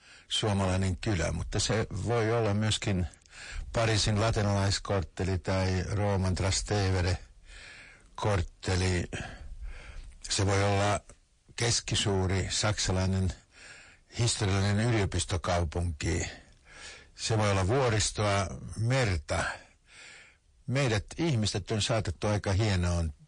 suomalainen kylä, mutta se voi olla myöskin Pariisin latinalaiskortteli tai Rooman Trastevere kortteli. Se voi olla keskisuuri saksalainen historiallinen yliopistokaupunki. Se voi olla vuoristoa, merta. Meidät ihmiset on saatettu aika hienoon